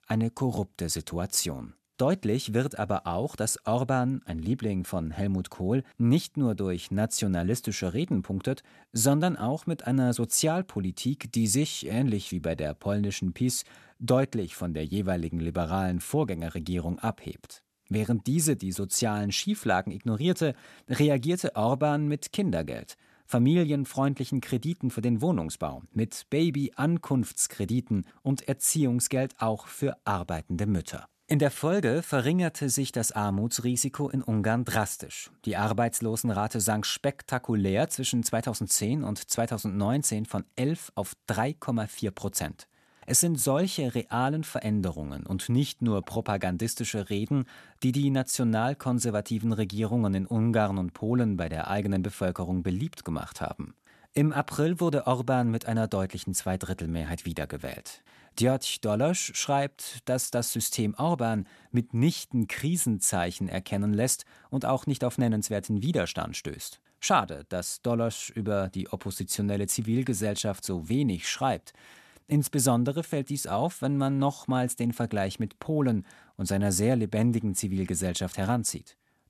eine korrupte Situation. Deutlich wird aber auch, dass Orban, ein Liebling von Helmut Kohl, nicht nur durch nationalistische Reden punktet, sondern auch mit einer Sozialpolitik, die sich, ähnlich wie bei der polnischen PiS, deutlich von der jeweiligen liberalen Vorgängerregierung abhebt. Während diese die sozialen Schieflagen ignorierte, reagierte Orban mit Kindergeld. Familienfreundlichen Krediten für den Wohnungsbau mit Baby-Ankunftskrediten und Erziehungsgeld auch für arbeitende Mütter. In der Folge verringerte sich das Armutsrisiko in Ungarn drastisch. Die Arbeitslosenrate sank spektakulär zwischen 2010 und 2019 von 11 auf 3,4 Prozent. Es sind solche realen Veränderungen und nicht nur propagandistische Reden, die die nationalkonservativen Regierungen in Ungarn und Polen bei der eigenen Bevölkerung beliebt gemacht haben. Im April wurde Orban mit einer deutlichen Zweidrittelmehrheit wiedergewählt. Djotj dolosch schreibt, dass das System Orban mit nichten Krisenzeichen erkennen lässt und auch nicht auf nennenswerten Widerstand stößt. Schade, dass Dolosch über die oppositionelle Zivilgesellschaft so wenig schreibt. Insbesondere fällt dies auf, wenn man nochmals den Vergleich mit Polen und seiner sehr lebendigen Zivilgesellschaft heranzieht.